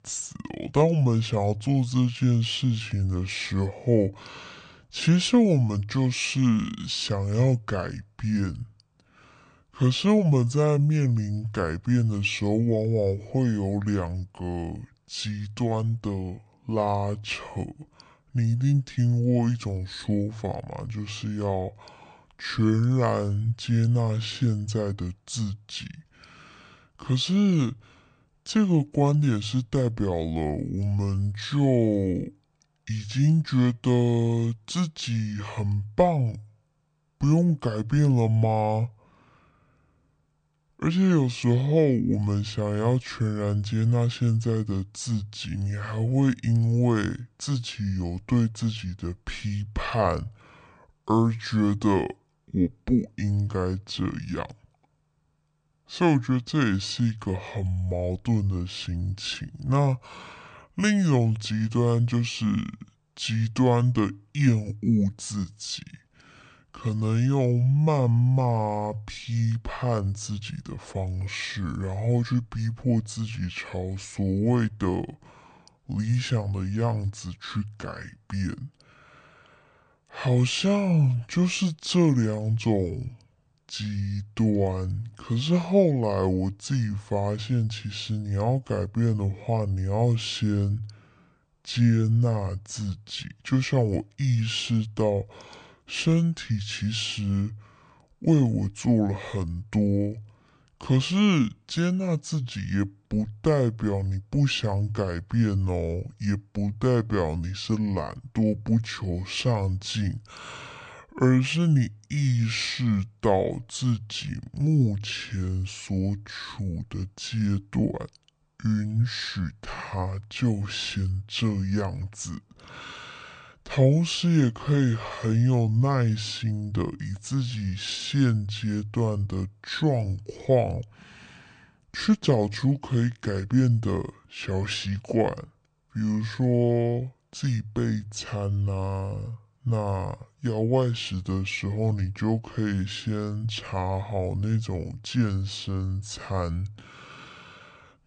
子哦。当我们想要做这件事情的时候，其实我们就是想要改变。可是我们在面临改变的时候，往往会有两个极端的拉扯。你一定听过一种说法嘛，就是要全然接纳现在的自己。可是这个观点是代表了我们就已经觉得自己很棒。不用改变了吗？而且有时候我们想要全然接纳现在的自己，你还会因为自己有对自己的批判而觉得我不应该这样。所以我觉得这也是一个很矛盾的心情。那另一种极端就是极端的厌恶自己，可能用谩骂、批判自己的方式，然后去逼迫自己朝所谓的理想的样子去改变。好像就是这两种。极端，可是后来我自己发现，其实你要改变的话，你要先接纳自己。就像我意识到，身体其实为我做了很多。可是接纳自己也不代表你不想改变哦，也不代表你是懒惰不求上进，而是你意识到自己目前所处的阶段，允许它就先这样子，同时也可以很有耐心的以自己现阶段的状况。去找出可以改变的小习惯，比如说自己备餐呐、啊，那要外食的时候，你就可以先查好那种健身餐